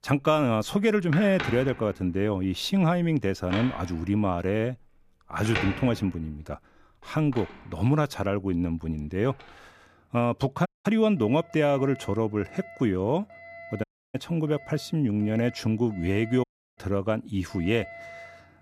잠깐 소개를 좀해 드려야 될것 같은데요. 이 싱하이밍 대사는 아주 우리말에 아주 능통하신 분입니다. 한국 너무나 잘 알고 있는 분인데요. 어, 북한 사리원 농업대학을 졸업을 했고요. 그 다음에 1986년에 중국 외교부에 들어간 이후에 어,